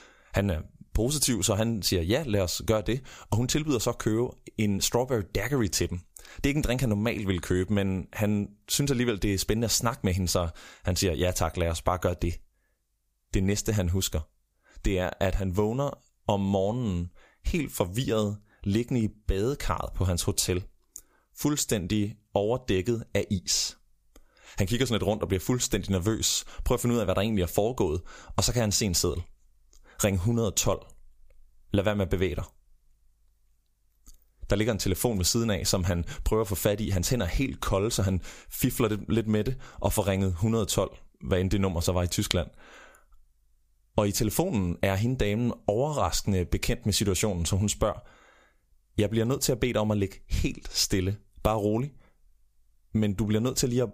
Han er positiv, så han siger, ja, lad os gøre det. Og hun tilbyder så at købe en strawberry daiquiri til dem. Det er ikke en drink, han normalt vil købe, men han synes alligevel, det er spændende at snakke med hende, så han siger, ja tak, lad os bare gøre det. Det næste, han husker, det er, at han vågner om morgenen helt forvirret, liggende i badekarret på hans hotel, fuldstændig overdækket af is. Han kigger sådan lidt rundt og bliver fuldstændig nervøs, prøver at finde ud af, hvad der egentlig er foregået, og så kan han se en seddel. Ring 112. Lad være med at bevæge dig. Der ligger en telefon ved siden af, som han prøver at få fat i. Hans hænder er helt kolde, så han fifler lidt med det og får ringet 112, hvad end det nummer så var i Tyskland. Og i telefonen er hende damen overraskende bekendt med situationen, så hun spørger. Jeg bliver nødt til at bede dig om at ligge helt stille. Bare rolig men du bliver nødt til lige at